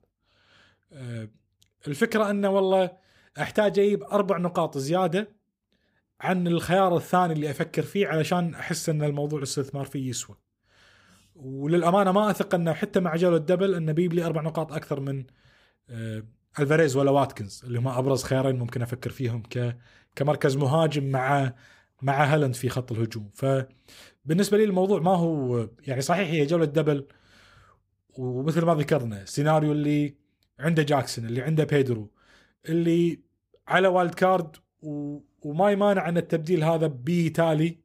الفكره انه والله احتاج اجيب اربع نقاط زياده عن الخيار الثاني اللي افكر فيه علشان احس ان الموضوع الاستثمار فيه يسوى. وللامانه ما اثق انه حتى مع جوله الدبل انه بيب لي اربع نقاط اكثر من اه الفاريز ولا واتكنز اللي هم ابرز خيارين ممكن افكر فيهم ك... كمركز مهاجم مع مع هالند في خط الهجوم، فبالنسبه لي الموضوع ما هو يعني صحيح هي جوله دبل ومثل ما ذكرنا السيناريو اللي عنده جاكسون اللي عنده بيدرو اللي على والد كارد وما يمانع ان التبديل هذا بيتالي